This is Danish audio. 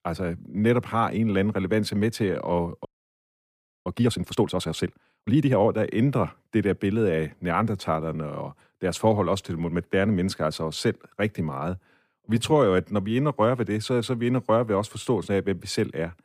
altså netop har en eller anden relevans med til at, at, give os en forståelse også af os selv. Og lige i de her år, der ændrer det der billede af neandertalerne og deres forhold også til moderne mennesker, altså os selv, rigtig meget. vi tror jo, at når vi ender og rører ved det, så så vi ender og rører ved også forståelsen af, hvem vi selv er.